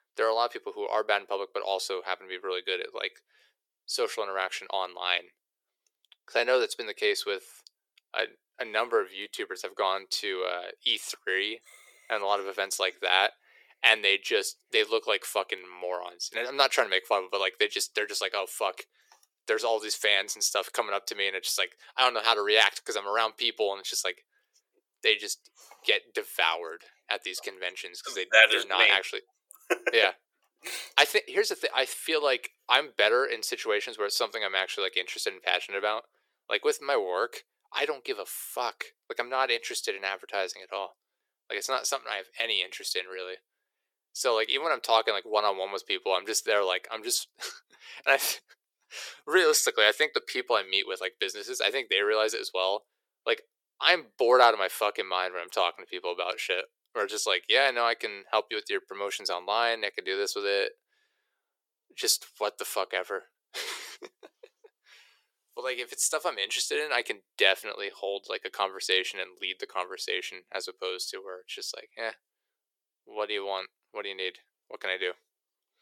there are a lot of people who are bad in public but also happen to be really good at like social interaction online. because I know that's been the case with a, a number of youtubers have gone to uh, e three. And a lot of events like that. And they just, they look like fucking morons. And I'm not trying to make fun of it, but like they just, they're just like, oh, fuck. There's all these fans and stuff coming up to me. And it's just like, I don't know how to react because I'm around people. And it's just like, they just get devoured at these conventions because they, they're not lame. actually. Yeah. I think here's the thing I feel like I'm better in situations where it's something I'm actually like interested and passionate about. Like with my work, I don't give a fuck. Like I'm not interested in advertising at all like it's not something i have any interest in really so like even when i'm talking like one on one with people i'm just there like i'm just and I th- realistically i think the people i meet with like businesses i think they realize it as well like i'm bored out of my fucking mind when i'm talking to people about shit or just like yeah i know i can help you with your promotions online i can do this with it just what the fuck ever But like, if it's stuff I'm interested in, I can definitely hold like a conversation and lead the conversation as opposed to where it's just like, "Yeah, what do you want? What do you need? What can I do?"